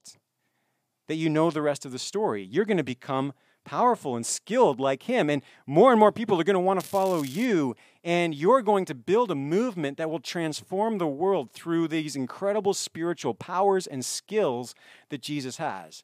that you know the rest of the story. You're going to become Powerful and skilled like him. And more and more people are going to want to follow you, and you're going to build a movement that will transform the world through these incredible spiritual powers and skills that Jesus has.